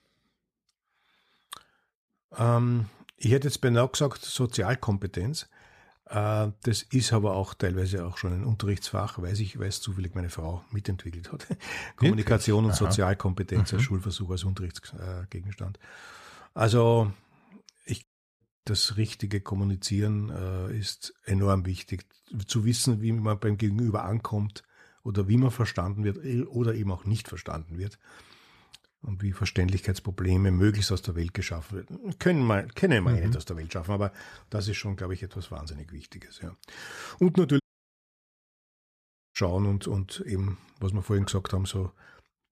Ähm, ich hätte jetzt beinahe gesagt, Sozialkompetenz. Das ist aber auch teilweise auch schon ein Unterrichtsfach, weil ich, weiß zufällig meine Frau mitentwickelt hat. Mit? Kommunikation und Aha. Sozialkompetenz als Schulversuch, als Unterrichtsgegenstand. Also, ich glaube, das richtige Kommunizieren ist enorm wichtig. Zu wissen, wie man beim Gegenüber ankommt oder wie man verstanden wird oder eben auch nicht verstanden wird. Und wie Verständlichkeitsprobleme möglichst aus der Welt geschaffen werden. Können man können wir mhm. nicht aus der Welt schaffen, aber das ist schon, glaube ich, etwas wahnsinnig Wichtiges, ja. Und natürlich schauen und, und eben, was wir vorhin gesagt haben, so